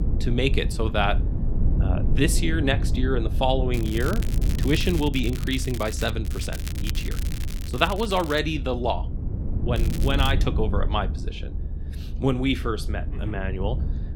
to make it so that uh, this year, next year, and the following year, tuition will be increasing by 7% each year. So that was already the law. When, when i took over at my position when we first met emmanuel